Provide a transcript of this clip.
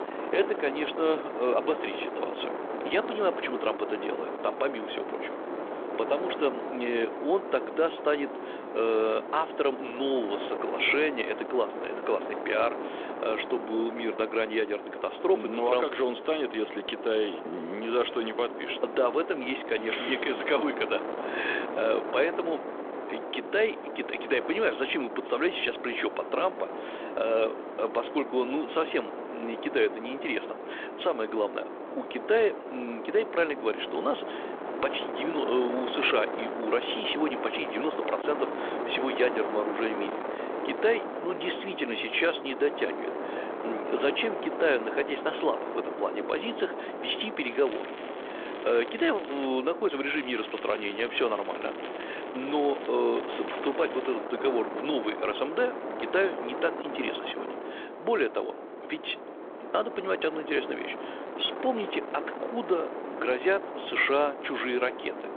это, конечно, обострить ситуацию. Я понимаю, почему Трамп это делает. Там помимо всего прочего. Потому что он тогда станет автором нового соглашения. Это классно. Это классный пиар, чтобы мир на грани ядерной катастрофы. Но ну, а Трамп... как же он станет, если Китай ни за что не подпишет? Да, в этом есть, конечно, некая языковыка. да. Поэтому Китай... Китай... Понимаешь, зачем вы подставляете сейчас плечо под Трампа? Поскольку ну, совсем Китай это неинтересно. Самое главное... У Китая Китай правильно говорит, что у нас почти 90%, у США и у России сегодня почти 90% всего ядерного оружия в мире. Китай ну, действительно сейчас не дотягивает, зачем Китаю, находясь на слабых в этом плане позициях, вести переговоры. Китай находится в режиме нераспространения, все нормально, но вступать в вот этот договор в новый РСМД Китаю не так интересно сегодня. Более того, ведь надо понимать одну интересную вещь. Вспомните, откуда грозят США чужие ракеты.